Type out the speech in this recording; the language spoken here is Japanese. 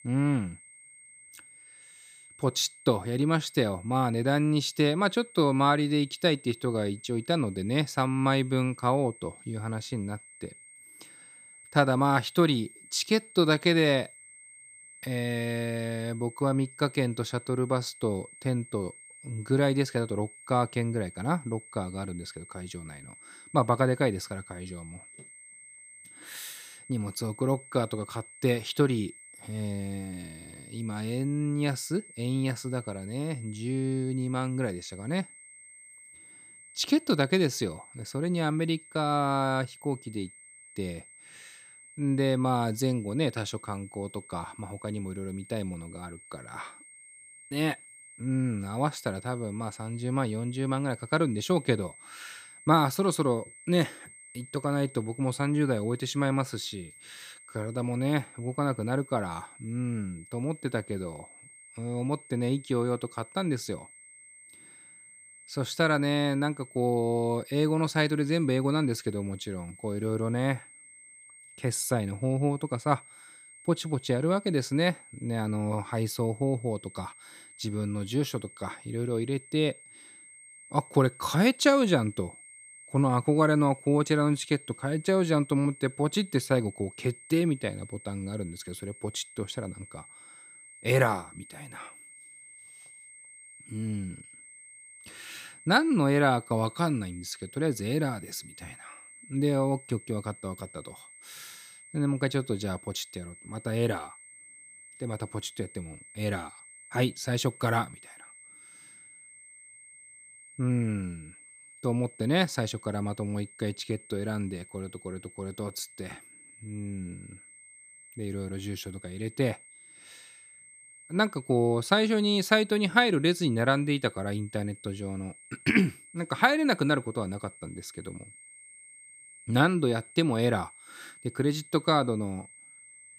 うん、ポチッとやりましたよまあ値段にしてまあちょっと周りで行きたいって人が一応いたのでね3枚分買おうという話になってただまあ一人、チケットだけで、え僕は3日券とシャトルバスとテントぐらいですけど、ロッカー券ぐらいかな。ロッカーがあるんですけど、会場内の。まあバカでかいですから、会場も。荷物置くロッカーとか買って一人、え今円安円安だからね。12万ぐらいでしたかね。チケットだけですよ。それにアメリカ飛行機で行って、で、まあ前後ね、多少観光とか、まあ他にもいろいろ見たいものがあるから。ね、うん、合わせたら多分まあ30万、40万ぐらいかかるんでしょうけど、まあそろそろね、言っとかないと僕も30代を終えてしまいますし、体もね、動かなくなるから、うーん、と思ってたけど、思ってね、意気をよと買ったんですよ。そしたらね、なんかこう、英語のサイトで全部英語なんですけどもちろん、こういろいろね、決済の方法とかさ、ポチポチやるわけですね。ね、あの、配送方法とか、自分の住所とか、いろいろ入れて、あ、これ変えちゃうじゃんと。この憧れのこちらのチケット変えちゃうじゃんと思って、ポチって最後、こう、決定みたいなボタンがあるんですけど、それポチっとしたらなんか、エラーみたいな。うん。何のエラーかわかんないんですけど、とりあえずエラーですみたいな。で、おっ、きょっきょ分かった、分かったと。でもう一回ちょっとじゃあ、ポチッとやろう。またエラー。で、またポチッとやっても、エラー。はい、最初から、みたいな。うーん、と思ってね、最初からまたもう一回チケット選んで、これとこれとこれと、つって、うーん。で、いろいろ住所とか入れて、なんかこう、最初にサイトに入る列に並んでいたから、インターネット上の。なんか入れなくなることはなかったんですけども。何度やってもエラー。で、クレジットカードの